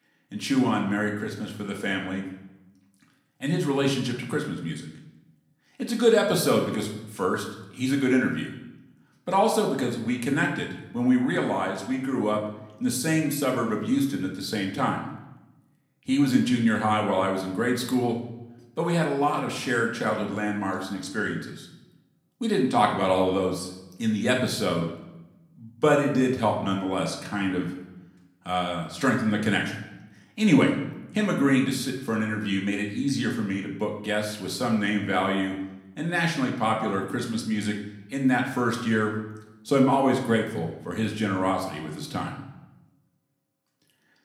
and chew on Merry Christmas for the family and his relationship to Christmas music. It's a good episode because, first, he's a good interview, but also because we connected when we realized we grew up in the same suburb of Houston at the same time. He was in junior high while I was in grade school, but we had a lot of shared childhood landmarks and experiences. We didn't talk about all of those in the episode, but it did help nonetheless kind of uh, strengthen the connection. Anyway, him agreeing to sit for an interview made it easier for me to book guests with some name value and nationally popular Christmas music in that first year, so I'm always grateful for his generosity with his time.